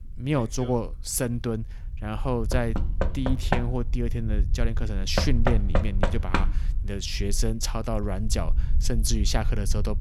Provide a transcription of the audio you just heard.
没有做过深蹲，然后在第一天或第二天的教练课程的训练里面，你就把他、你的学生抄到软脚，甚至于下课的时候都